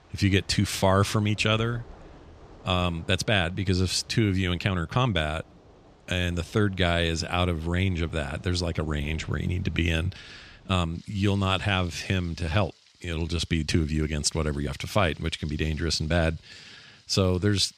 if you get too far from each other, um, that's bad because if two of you encounter combat and the third guy is out of range of that. There's like a range where you need to be in um, you'll not have him to help. It'll just be two of you against whatever you have to fight, which can be dangerous and bad. So there's